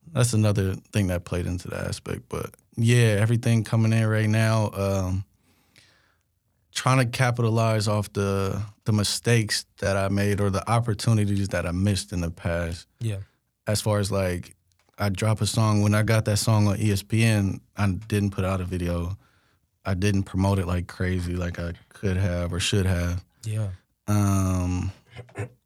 that's another thing that played into that aspect but yeah everything coming in right now um, trying to capitalize off the the mistakes that i made or the opportunities that i missed in the past yeah as far as like i drop a song when i got that song on espn i didn't put out a video i didn't promote it like crazy like i could have or should have yeah um